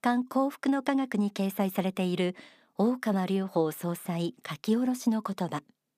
刊幸福の科学に掲載されている大川隆法総裁書き下ろしの言